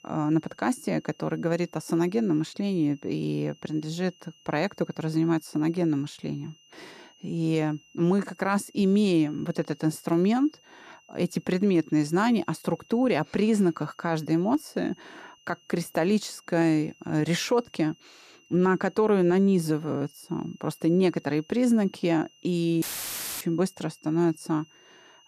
на подкасте, который говорит о саногенном мышлении и принадлежит к проекту, который занимается саногенным мышлением. И мы как раз имеем вот этот инструмент, эти предметные знания о структуре, о признаках каждой эмоции, как кристаллической решетки на которую нанизываются просто некоторые признаки, и очень быстро становятся